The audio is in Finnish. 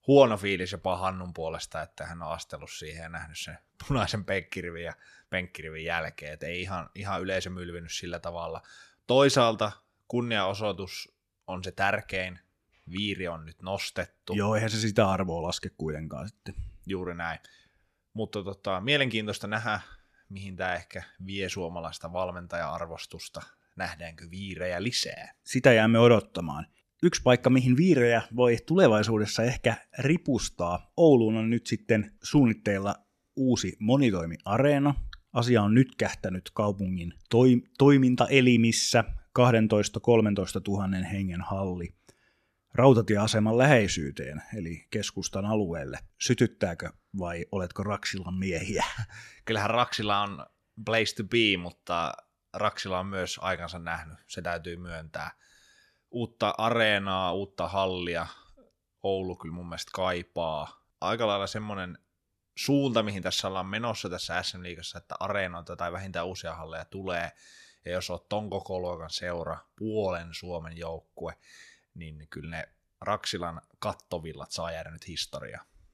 huono fiilis jopa Hannun puolesta, että hän on astellut siihen ja nähnyt sen punaisen penkkirivin ja penkkirivin jälkeen. Että ei ihan, ihan yleisö sillä tavalla. Toisaalta kunniaosoitus on se tärkein, Viire on nyt nostettu. Joo, eihän se sitä arvoa laske kuitenkaan sitten. Juuri näin. Mutta tota, mielenkiintoista nähdä, mihin tämä ehkä vie suomalaista valmentaja-arvostusta. Nähdäänkö viirejä lisää? Sitä jäämme odottamaan. Yksi paikka, mihin viirejä voi tulevaisuudessa ehkä ripustaa. Ouluun on nyt sitten suunnitteilla uusi monitoimiareena. Asia on nyt kähtänyt kaupungin toi- toimintaelimissä. 12-13 000 hengen halli rautatieaseman läheisyyteen, eli keskustan alueelle. Sytyttääkö vai oletko Raksilla miehiä? Kyllähän Raksilla on place to be, mutta Raksilla on myös aikansa nähnyt, se täytyy myöntää. Uutta areenaa, uutta hallia, Oulu kyllä mun mielestä kaipaa. Aika lailla semmoinen suunta, mihin tässä ollaan menossa tässä SM Liigassa, että areenoita tai vähintään uusia halleja tulee. Ja jos olet ton koko luokan seura, puolen Suomen joukkue, niin kyllä ne Raksilan kattovillat saa jäädä nyt historia.